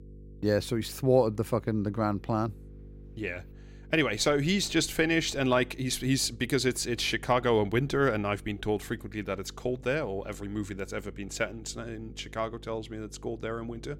yeah so he's thwarted the fucking the grand plan yeah anyway so he's just finished and like he's he's because it's it's chicago and winter and i've been told frequently that it's cold there or every movie that's ever been set in, in chicago tells me that it's cold there in winter